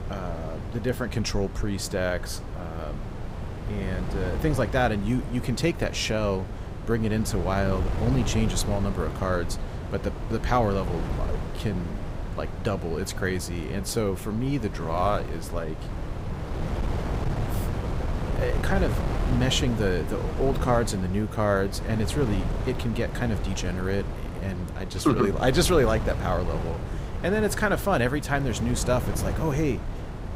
uh, the different control priest decks. Um, and uh, things like that, and you you can take that shell, bring it into wild, only change a small number of cards, but the the power level can like double it's crazy, and so for me, the draw is like f- kind of meshing the the old cards and the new cards, and it's really it can get kind of degenerate, and i just really i just really like that power level and then it's kind of fun every time there's new stuff, it's like, oh hey,